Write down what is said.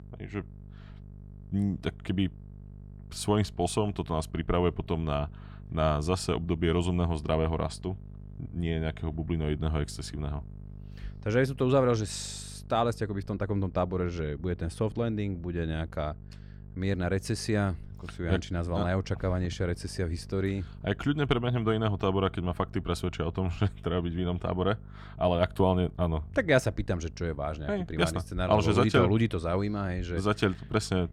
Že... Tak keby svojím spôsobom toto nás pripravuje potom na, na zase obdobie rozumného zdravého rastu, nie nejakého bublino excesívneho. Takže aj ja som to uzavrel, že stále ste akoby v tom takomto tábore, že bude ten soft landing, bude nejaká Mierna recesia, ako si Janči ja, nazval, najočakávanejšia recesia v histórii. aj kľudne prebehnem do iného tábora, keď ma fakty presvedčia o tom, že treba byť v inom tábore, ale aktuálne áno. Tak ja sa pýtam, že čo je vážne, aj, aký primárny scenár. Ale že zatiaľ, ľudí, ľudí to zaujíma. Aj, že... Zatiaľ to presne